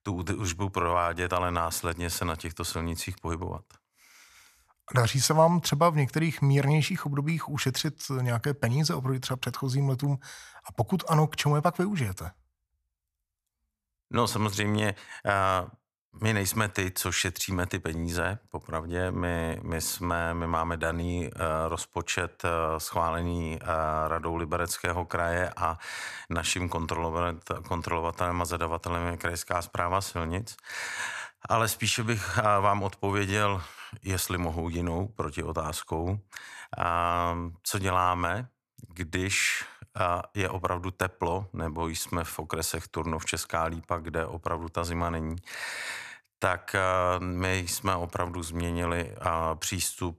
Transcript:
tu užbu provádět, ale následně se na těchto silnicích pohybovat. Daří se vám třeba v některých mírnějších obdobích ušetřit nějaké peníze oproti třeba předchozím letům? A pokud ano, k čemu je pak využijete? No samozřejmě uh, my nejsme ty, co šetříme ty peníze, popravdě. My, my jsme, my máme daný uh, rozpočet uh, schválený uh, Radou Libereckého kraje a naším kontrolovatelem kontrolovatel a zadavatelem je Krajská zpráva silnic ale spíše bych vám odpověděl, jestli mohu jinou, proti otázkou, co děláme, když je opravdu teplo, nebo jsme v okresech turnov Česká lípa, kde opravdu ta zima není, tak my jsme opravdu změnili